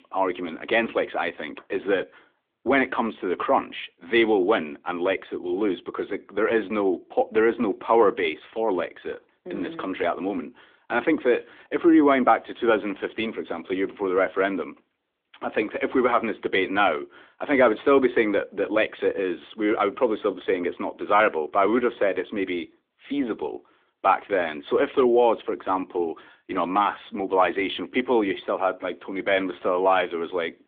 argument against lexit, i think, is that when it comes to the crunch, they will win and lexit will lose because it, there, is no po- there is no power base for lexit in mm. this country at the moment. and i think that if we rewind back to 2015, for example, a year before the referendum, I think that if we were having this debate now I think I would still be saying that that Lexa is we, I would probably still be saying it's not desirable but I would have said it's maybe feasible back then so if there was for example you know a mass mobilization of people you still had like Tony Benn was still alive there was like